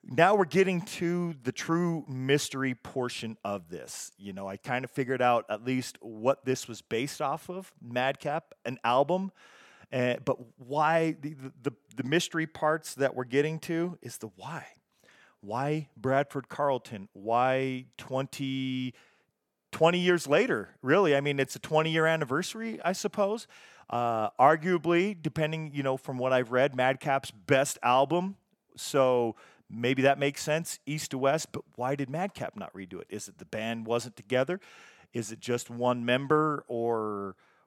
now we're getting to the true mystery portion of this. You know, I kind of figured out at least what this was based off of Madcap, an album. Uh, but why the, the the mystery parts that we're getting to is the why. Why Bradford Carlton, why 20, 20 years later, really? I mean, it's a 20 year anniversary, I suppose. Uh, arguably, depending you know, from what I've read, Madcap's best album. So maybe that makes sense, east to west, but why did Madcap not redo it? Is it the band wasn't together? Is it just one member or